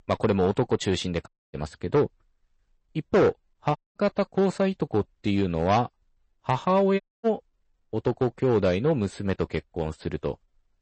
まあこれも男中心で考てますけど、一方、母方交際とこっていうのは、母親の男兄弟の娘と結婚すると。